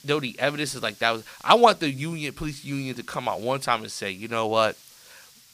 though the evidence is like that was. I want the union, police union, to come out one time and say, you know what?